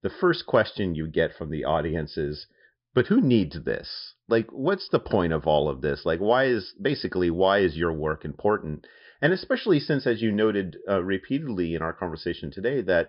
the first question you get from the audience is but who needs this like what's the point of all of this like why is basically why is your work important and especially since as you noted uh, repeatedly in our conversation today that